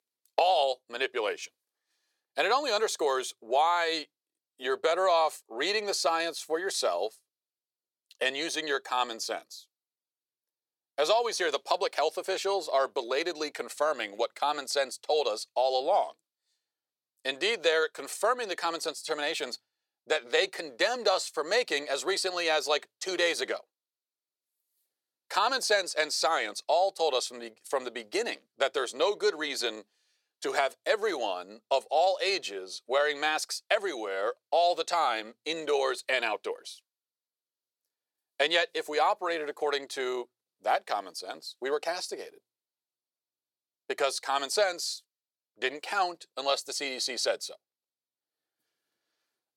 All manipulation. And it only underscores why you're better off reading the science for yourself and using your common sense. As always, here, the public health officials are belatedly confirming what common sense told us all along. Indeed, they're confirming the common sense determinations that they condemned us for making as recently as like two days ago. Common sense and science all told us from the, from the beginning that there's no good reason to have everyone of all ages wearing masks everywhere, all the time, indoors and outdoors. And yet, if we operated according to that common sense, we were castigated. Because common sense didn't count unless the CDC said so.